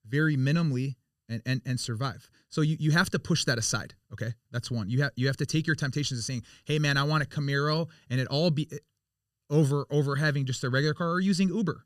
very minimally and, and, and survive. So you, you have to push that aside. Okay. That's one. You have, you have to take your temptations of saying, Hey man, I want a Camaro. And it all be over, over having just a regular car or using Uber.